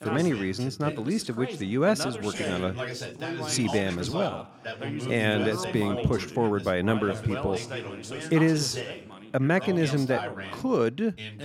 many reasons, not the least of which the US is working on a CBAM as well. And it's being pushed forward by a number of people. It is a mechanism that could,